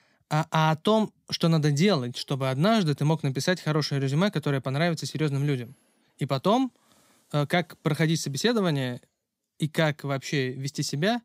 а, а о том, что надо делать, чтобы однажды ты мог написать хорошее резюме, которое понравится серьезным людям. И потом, как проходить собеседование и как вообще вести себя,